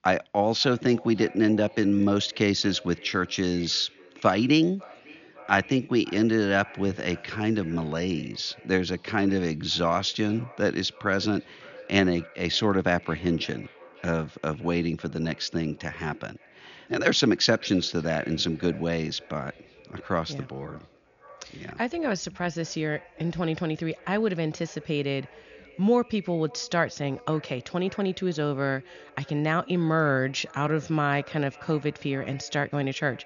i also think we didn't end up in most cases with churches fighting i think we ended up with a kind of malaise there's a kind of exhaustion that is present and a, a sort of apprehension of, of waiting for the next thing to happen and there's some exceptions to that in some good ways but across yeah. the board yeah. i think i was surprised this year in 2023 i would have anticipated more people would start saying okay 2022 is over i can now emerge out of my kind of covid fear and start going to church